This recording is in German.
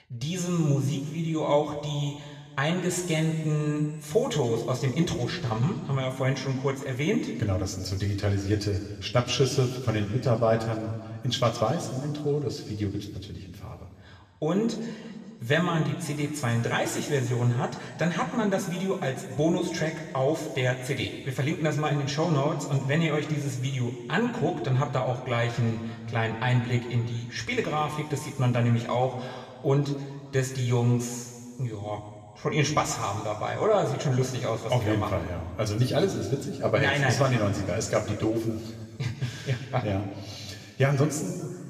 diesem musikvideo auch die eingescannten Fotos aus dem Intro stammen. Haben wir ja vorhin schon kurz erwähnt. Genau, das sind so digitalisierte Schnappschüsse von den Mitarbeitern in Schwarz-Weiß im Intro. Das Video gibt es natürlich in Farbe. Und wenn man die CD32-Version hat, dann hat man das Video als Bonustrack auf der CD. Wir verlinken das mal in den Show Notes. Und wenn ihr euch dieses Video anguckt, dann habt ihr auch gleich einen kleinen Einblick in die Spielegrafik. Das sieht man da nämlich auch. Und dass die Jungs, ja, Schon ihren Spaß haben dabei, oder? Sieht schon lustig aus, was sie da machen. Auf jeden Fall, ja. Also nicht alles ist witzig, aber das waren die 90er, es gab die Doofen. ja. Ja. ja, ansonsten